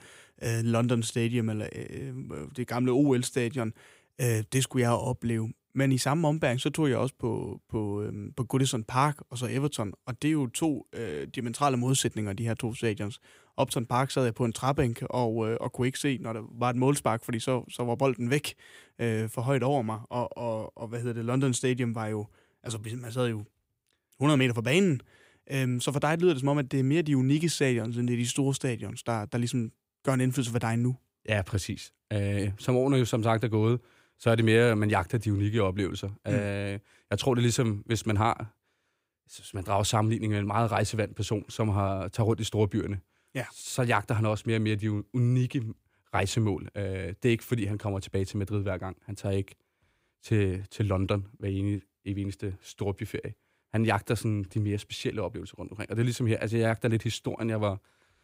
uh, London Stadium, eller uh, det gamle OL-stadion. Uh, det skulle jeg opleve. Men i samme ombæring, så tog jeg også på, på på Goodison Park og så Everton og det er jo to øh, diametrale modsætninger de her to stadions. Opson Park sad jeg på en træbænk og, øh, og kunne ikke se når der var et målspark fordi så så var bolden væk øh, for højt over mig og og, og og hvad hedder det? London Stadium var jo altså, man sad jo 100 meter fra banen, øh, så for dig det lyder det som om at det er mere de unikke stadions end det er de store stadions der der ligesom gør en indflydelse for dig nu. Ja præcis øh, som ordner jo som sagt er gået så er det mere, at man jagter de unikke oplevelser. Mm. jeg tror, det er ligesom, hvis man har... Hvis man drager sammenligning med en meget rejsevand person, som har taget rundt i store byerne, yeah. så jagter han også mere og mere de unikke rejsemål. det er ikke, fordi han kommer tilbage til Madrid hver gang. Han tager ikke til, til London hver i storbyferie. Han jagter sådan de mere specielle oplevelser rundt omkring. Og det er ligesom her. Altså, jeg jagter lidt historien. Jeg var